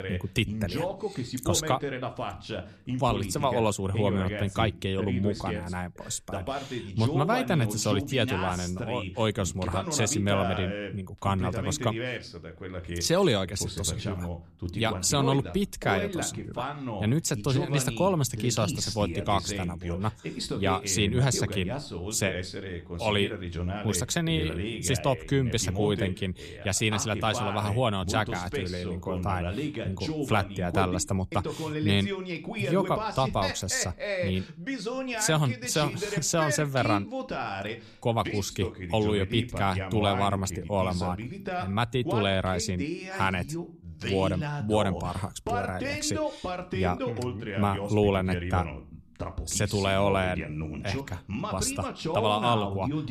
niin kuin titteliä, koska vallitseva olosuuden huomioon, että kaikki ei ollut mukana ja näin poispäin. Mutta mä väitän, että se oli tietynlainen oikeusmurha Jesse Melamedin kannalta, koska se oli oikeasti tosi hyvä. Ja se on ollut pitkään jo tosi hyvä. Ja nyt se tosi, niistä kolmesta kisoista se voitti kaksi tänä vuonna. Ja siinä yhdessäkin se oli, muistaakseni siis top kympissä kuitenkin. Ja siinä sillä taisi olla vähän huonoa tsekää tyyliin, niin kuin jotain niin flättiä ja tällaista. Mutta niin joka tapauksessa, niin se on, se, on, se on sen verran kova kuski ollut jo pitkään. Tulee varmasti olemaan. Mä tituleeraisin hänet vuoden, vuoden parhaaksi pyöräilijäksi. Ja mm-hmm. mä luulen, että se tulee oleen ehkä vasta tavallaan alkua.